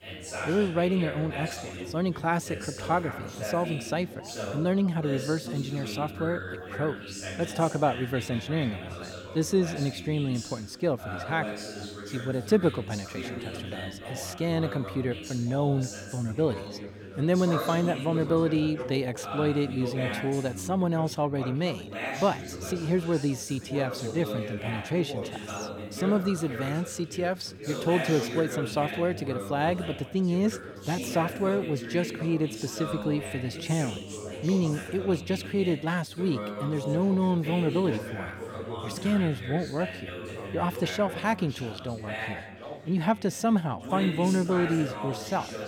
They were writing their own exploits, learning classic cryptography, and solving ciphers, and learning how to reverse engineer software like pros. Let's talk about reverse engineering a little bit. This is an extremely important skill for these hackers. See, what a typical penetration tester does is scan a computer for known vulnerabilities, and then when they find that vulnerability, they exploit it using a tool that someone else already made. But, see, here's where these CTFs are different than penetration tests. Some of these advanced CTFs, you're told to exploit some software to get a flag, but the thing is, that software was just created specifically for this challenge, meaning it was just created last week and there's no known vulnerability for it. Your scanners won't work here, your off the shelf hacking tools don't work here, and you have to somehow find vulnerabilities yourself.